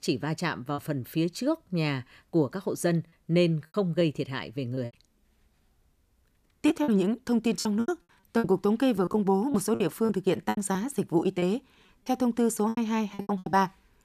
chỉ va chạm vào phần phía trước nhà của các hộ dân nên không gây thiệt hại về người. Tiếp theo là những thông tin trong nước. Tổng cục thống kê vừa công bố một số địa phương thực hiện tăng giá dịch vụ y tế. Theo thông tư số 22-2023, Tập